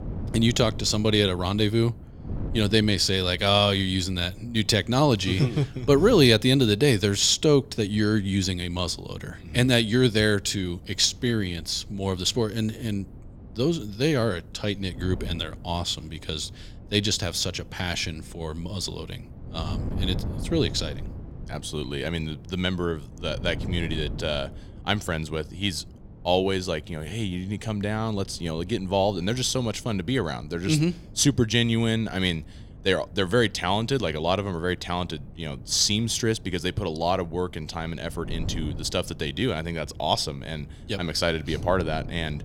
and you talk to somebody at a rendezvous, you know they may say like, "Oh, you're using that new technology," but really at the end of the day, they're stoked that you're using a muzzleloader mm-hmm. and that you're there to experience more of the sport. And and those they are a tight knit group and they're awesome because they just have such a passion for muzzleloading. Um, and it's, it's really exciting. Absolutely. I mean, the, the member of the, that community that, uh, I'm friends with, he's always like, you know, Hey, you need to come down. Let's, you know, get involved. And they're just so much fun to be around. They're just mm-hmm. super genuine. I mean, they're, they're very talented. Like a lot of them are very talented, you know, seamstress because they put a lot of work and time and effort into the stuff that they do. And I think that's awesome. And yep. I'm excited to be a part of that. And,